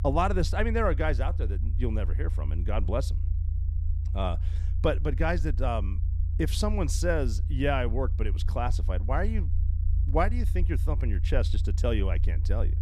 a lot of this—I mean, there are guys out there that you'll never hear from, and God bless them. Uh, but but guys that—if um, someone says, "Yeah, I worked," but it was classified, why are you? Why do you think you're thumping your chest just to tell you I can't tell you?